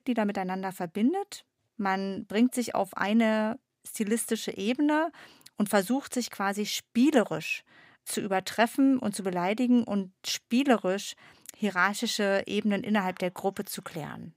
miteinander verbindet. Man bringt sich auf eine stilistische Ebene und versucht sich quasi spielerisch zu übertreffen und zu beleidigen und spielerisch hierarchische Ebenen innerhalb der Gruppe zu klären.